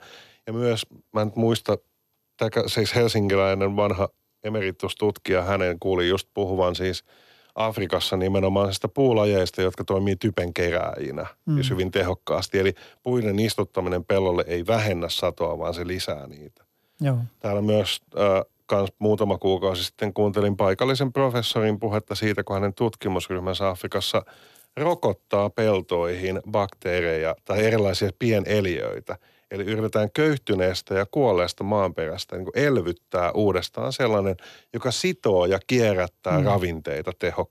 Ja myös, mä en muista, siis Helsingiläinen vanha emeritustutkija, hänen kuuli, just puhuvan siis, Afrikassa nimenomaan sitä puulajeista, jotka toimii typen kerääjinä mm. hyvin tehokkaasti. Eli puiden istuttaminen pellolle ei vähennä satoa, vaan se lisää niitä. Joo. Täällä myös ä, kans muutama kuukausi sitten kuuntelin paikallisen professorin puhetta siitä, kun hänen tutkimusryhmänsä Afrikassa rokottaa peltoihin bakteereja tai erilaisia pienelijöitä – Eli yritetään köyhtyneestä ja kuolleesta maanperästä niin elvyttää uudestaan sellainen, joka sitoo ja kierrättää mm. ravinteita